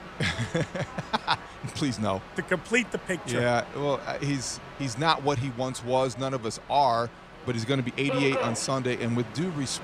Please no. To complete the picture. Yeah. Well, he's he's not what he once was. None of us are. But he's going to be 88 on Sunday. And with due